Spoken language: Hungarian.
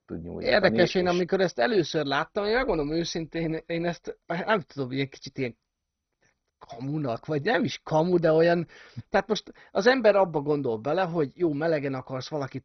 tud nyújtani. Érdekes, és... én amikor ezt először láttam, én megmondom őszintén, én, én ezt én nem tudom, egy kicsit ilyen én... Kamunak, vagy nem is Kamu, de olyan. Tehát most az ember abba gondol bele, hogy jó melegen akarsz